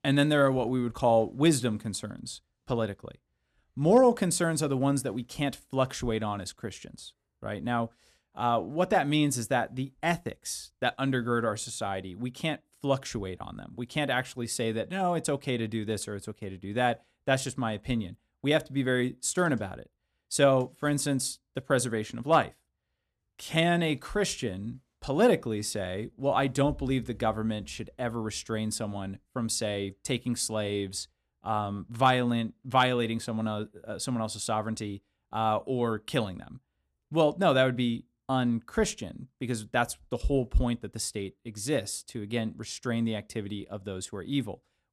and then there are what we would call wisdom concerns politically. Moral concerns are the ones that we can't fluctuate on as Christians, right? Now, uh, what that means is that the ethics that undergird our society, we can't fluctuate on them. We can't actually say that, no, it's okay to do this or it's okay to do that. That's just my opinion. We have to be very stern about it. So, for instance, the preservation of life. Can a Christian politically say, Well, I don't believe the government should ever restrain someone from, say, taking slaves, um, violent violating someone else's sovereignty, uh, or killing them? Well, no, that would be unchristian because that's the whole point that the state exists to, again, restrain the activity of those who are evil.